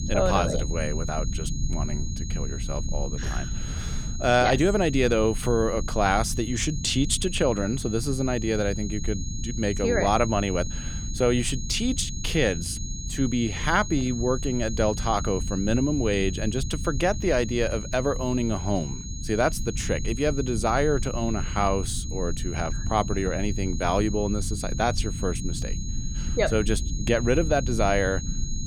a positive way without just wanting to kill yourself all the time. Uh, yes. I do have an idea though for a class that you should teach to children. So this is an idea that I think you could do, make See a it. lot of money with. So you should teach kids. To be happy working at Del Taco for minimum wage, and just to forget the idea of ever owning a home. See, that's the trick. If you have the desire to own a house or to have property or anything valuable in this society, that's your first mistake. Yep. So just get rid of that desire.